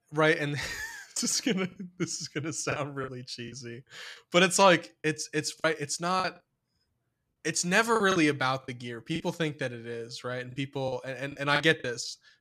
right and This is going this is gonna sound really cheesy but it's like it's it's right it's not it's never really about the gear people think that it is right and people and, and and i get this